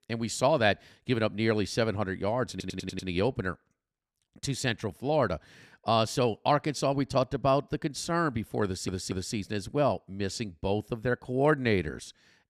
And we saw that giving up nearly 700 yards in the opener to Central Florida. Uh, so, Arkansas, we talked about the concern before the season as well, missing both of their coordinators.